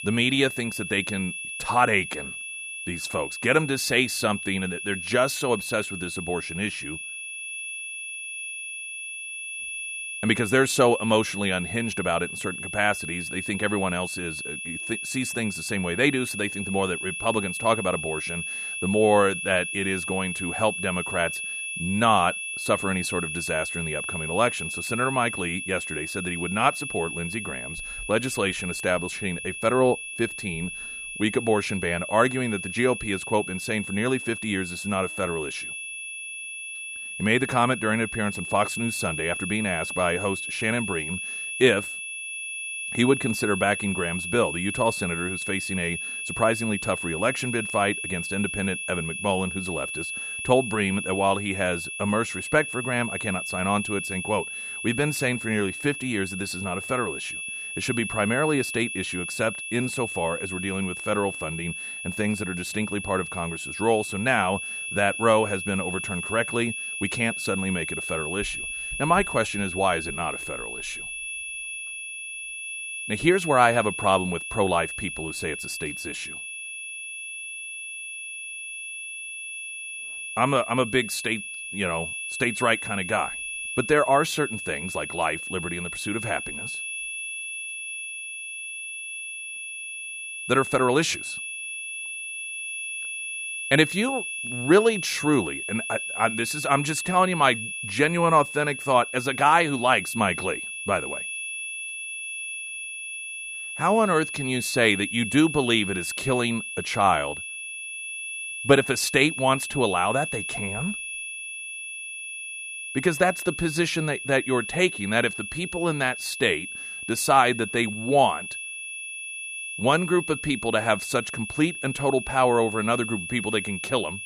the media thinks that they can Todd Akin, these folks get them to say something, and that they're just so obsessed with this abortion issue, and because they're so emotionally unhinged about it in certain capacities, they think everyone else is th- sees things the same way they do. So they think the more that Republicans talk about abortion, the more that it is going to help Democrats. Not suffer any sort of disaster in the upcoming election. So Senator Mike Lee yesterday said that he would not support Lindsey Graham's legislation establishing a federal 15 week abortion ban, arguing that the GOP has, quote, been saying for nearly 50 years this is not a federal issue. He made the comment during an appearance on Fox News Sunday after being asked by host Shannon Bream if. He would consider backing Graham's bill. The Utah Senator, who's facing a surprisingly tough reelection bid fight against independent Evan McMullen, who's a leftist, told Bream that while he has immersed respect for Graham, I cannot sign on to it, saying, quote, We've been saying for nearly fifty years that this is not a federal issue. It should be primarily a state issue, except insofar as we're dealing with federal funding and things that are distinctly part of Congress's role. So now that row has been overturned correctly, we can't suddenly make it a federal issue. Now my question is why is it not a federal issue? Now here's where I have a problem with pro-life people who say it's a state's issue. I'm a I'm a big state you know states' right kind of guy, but there are certain things like life, liberty, and the pursuit of happiness that are federal issues. And if you really, truly, and I, I'm, this is I'm just telling you my genuine, authentic thought as a guy who likes Mike Lee, by the way. How on earth can you say that you do believe it is killing a child, but if a state wants to allow that, they can? Because that's the position that, that you're taking that if the people in that state decide that they want one group of people to have such complete and total power over another group of people, they can kill them.